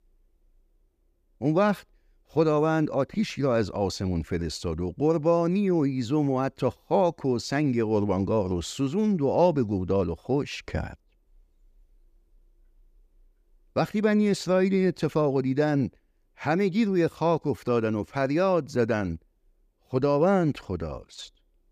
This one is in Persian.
اون وقت خداوند آتیشی را از آسمون فرستاد و قربانی و ایزوم و حتی خاک و سنگ قربانگاه رو سوزوند و آب گودال و خوش کرد. وقتی بنی اسرائیل اتفاق دیدن، همه روی خاک افتادن و فریاد زدن، خداوند خداست،